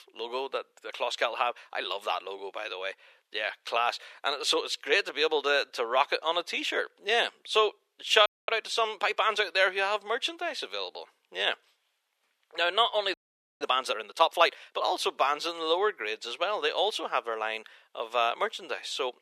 logo that the Klaus Kelt have. I love that logo by the way. Yeah, class. And so it's great to be able to, to rock it on a t shirt. Yeah. So shout out to some pipe bands out there who have merchandise available. Yeah. Now, not only the bands that are in the top flight, but also bands in the lower grades as well. They also have their line of uh, merchandise. So,